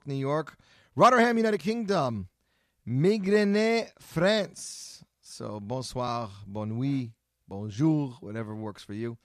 New York, Rotterdam, United Kingdom, Migrenay, France. So, bonsoir, bon nuit, bonjour, whatever works for you.